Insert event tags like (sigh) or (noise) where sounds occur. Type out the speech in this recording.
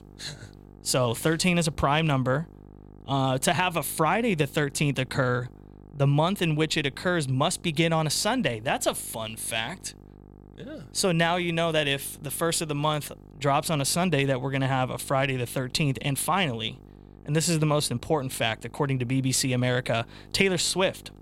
(laughs) so thirteen is a prime number. Uh, to have a Friday the thirteenth occur, the month in which it occurs must begin on a Sunday. That's a fun fact. Yeah. So now you know that if the first of the month drops on a Sunday, that we're going to have a Friday the thirteenth. And finally. And this is the most important fact. According to BBC America, Taylor Swift